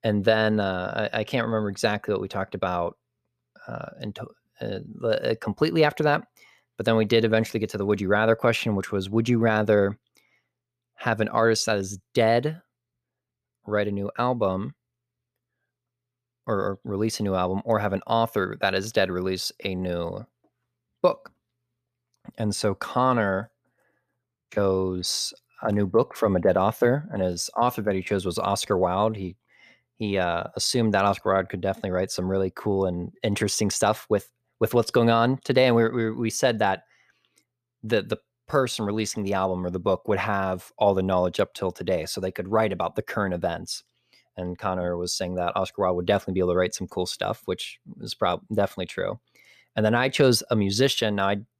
And then uh, I, I can't remember exactly what we talked about uh, into, uh, completely after that. But then we did eventually get to the would you rather question, which was would you rather have an artist that is dead write a new album or release a new album or have an author that is dead release a new book and so Connor goes a new book from a dead author and his author that he chose was Oscar Wilde he he uh, assumed that Oscar Wilde could definitely write some really cool and interesting stuff with with what's going on today and we, we, we said that the the person releasing the album or the book would have all the knowledge up till today so they could write about the current events and connor was saying that oscar wilde would definitely be able to write some cool stuff which is probably definitely true and then i chose a musician i